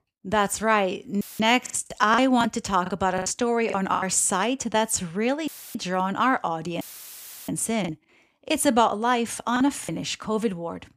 That's right. Next I want to talk about a story on our site that's really drawn our audience in. It's about life on a Finnish COVID ward.